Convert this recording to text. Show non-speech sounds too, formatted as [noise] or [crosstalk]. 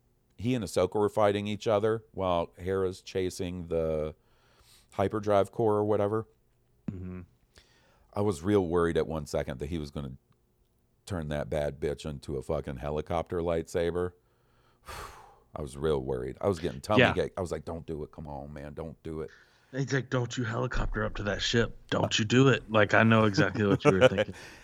he and Ahsoka were fighting each other, while Hera's chasing the hyperdrive core or whatever. Mhm. I was real worried at one second that he was going to turn that bad bitch into a fucking helicopter lightsaber. [sighs] I was real worried. I was getting tummy cake. Yeah. I was like, don't do it. Come on, man. Don't do it. He's like, don't you helicopter up to that ship. Don't you do it. Like I know exactly [laughs] what you were thinking.